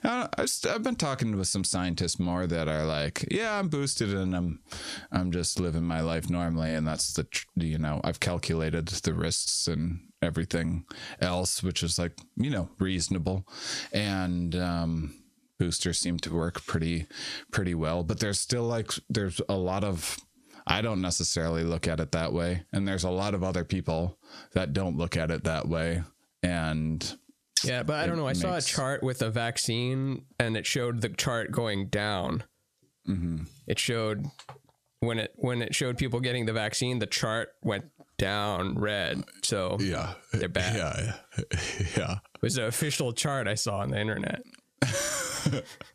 i've been talking with some scientists more that are like yeah i'm boosted and i'm i'm just living my life normally and that's the you know i've calculated the risks and everything else which is like you know reasonable and um boosters seem to work pretty pretty well but there's still like there's a lot of i don't necessarily look at it that way and there's a lot of other people that don't look at it that way and yeah but i don't know i makes... saw a chart with a vaccine and it showed the chart going down mm-hmm. it showed when it when it showed people getting the vaccine the chart went down red so yeah they're bad yeah yeah it was an official chart i saw on the internet